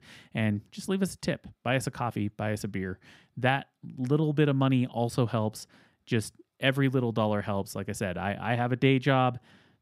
and just leave us a tip. Buy us a coffee, buy us a beer. That little bit of money also helps. Just every little dollar helps. Like I said, I, I have a day job